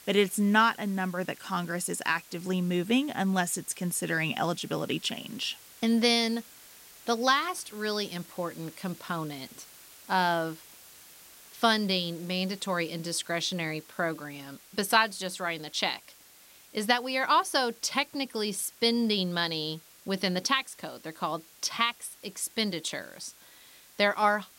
but it's not a number that Congress is actively moving unless it's considering eligibility change. And then the last really important component of funding mandatory and discretionary program besides just writing the check is that we are also technically spending money within the tax code they're called tax expenditures. There are